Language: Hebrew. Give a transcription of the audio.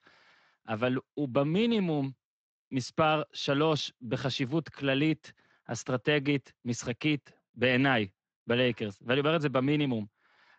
אבל הוא במינימום מספר שלוש בחשיבות כללית, אסטרטגית, משחקית, בעיניי. בלייקרס, ואני אומר את זה במינימום.